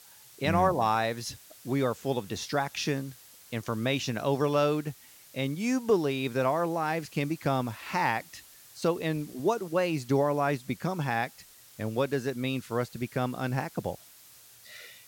in mm-hmm. our lives, we are full of distraction, information overload, and you believe that our lives can become hacked. So, in what ways do our lives become hacked? And what does it mean for us to become unhackable?